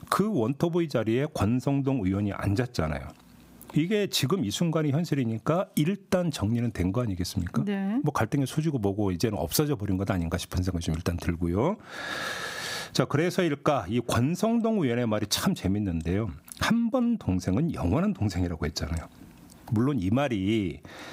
그원톱부의 자리에 권성동 의원이 앉았잖아요. 이게 지금 이 순간이 현실이니까 일단 정리는 된거 아니겠습니까? 네. 뭐 갈등의 소지고 보고 이제는 없어져 버린 것 아닌가 싶은 생각이 좀 일단 들고요. 자 그래서 일까 이 권성동 의원의 말이 참 재밌는데요. 한번 동생은 영원한 동생이라고 했잖아요. 물론 이 말이